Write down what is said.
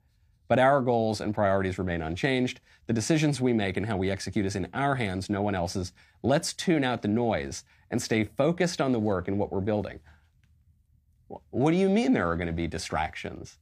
but our goals and priorities remain unchanged the decisions we make and how we execute is in our hands no one else's let's tune out the noise and stay focused on the work and what we're building what do you mean there are going to be distractions